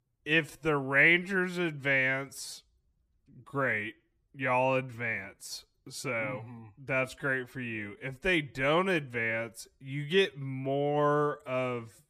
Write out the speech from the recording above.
if the Rangers advance, great. Y'all advance. So Mm -hmm. that's great for you. If they don't advance, you get more of